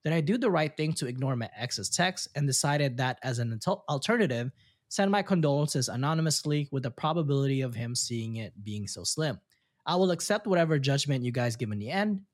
that I do the right thing to ignore my ex's text and decided that, as an alternative, send my condolences anonymously with the probability of him seeing it being so slim. I will accept whatever judgment you guys give in the end.